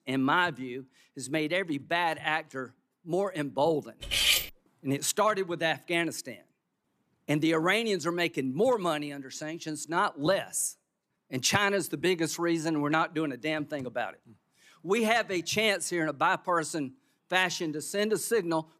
in my view has made every bad actor more emboldened and it started with afghanistan and the iranians are making more money under sanctions not less and China's the biggest reason we're not doing a damn thing about it. We have a chance here in a bipartisan fashion to send a signal